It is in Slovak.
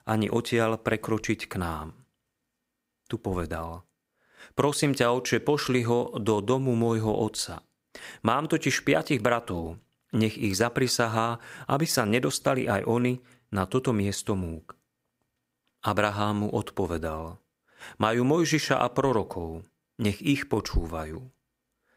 ani odtiaľ prekročiť k nám. Tu povedal, prosím ťa, oče, pošli ho do domu môjho otca. Mám totiž piatich bratov, nech ich zaprisahá, aby sa nedostali aj oni na toto miesto múk. Abrahámu odpovedal, majú Mojžiša a prorokov, nech ich počúvajú.